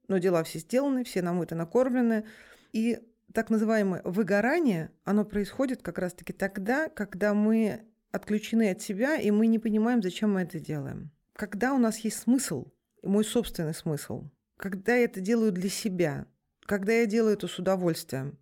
но дела все сделаны, все нам это накормлены. И так называемое выгорание, оно происходит как раз-таки тогда, когда мы отключены от себя, и мы не понимаем, зачем мы это делаем. Когда у нас есть смысл, мой собственный смысл, когда я это делаю для себя, когда я делаю это с удовольствием,